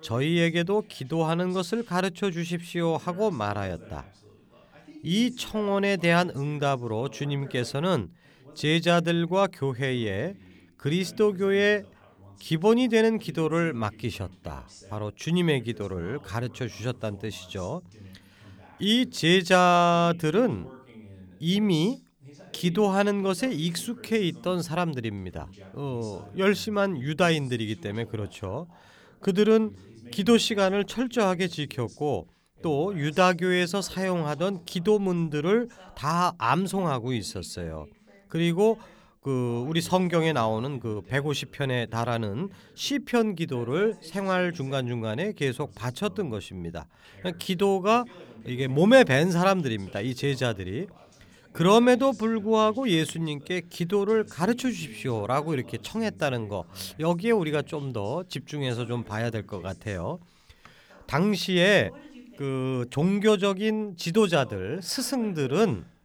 저희에게도 기도하는 것을 가르쳐 주십시오 하고 말하였다. 이 청원에 대한 응답으로 주님께서는 제자들과 교회에 그리스도교의 기본이 되는 기도를 맡기셨다. 바로 주님의 기도를 가르쳐 주셨다는 뜻이죠. 이 제자들은 이미 기도하는 것에 익숙해 있던 사람들입니다. 어, 열심한 유다인들이기 때문에 그렇죠. 그들은 기도 시간을 철저하게 지켰고. 또 유다교에서 사용하던 기도문들을 다 암송하고 있었어요. 그리고 그 우리 성경에 나오는 그 150편에 달하는 시편 기도를 생활 중간중간에 계속 바쳤던 것입니다. 기도가 이게 몸에 밴 사람들입니다. 이 제자들이. 그럼에도 불구하고 예수님께 기도를 가르쳐 주십시오. 라고 이렇게 청했다는 거. 여기에 우리가 좀더 집중해서 좀 봐야 될것 같아요. 당시에 그 종교적인 지도자들, 스승들은